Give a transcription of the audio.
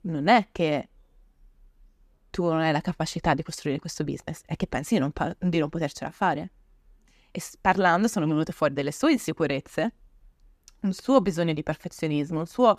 non è che tu non hai la capacità di costruire questo business, è che pensi non pa- di non potercela fare. E s- parlando sono venute fuori delle sue insicurezze, un suo bisogno di perfezionismo, un suo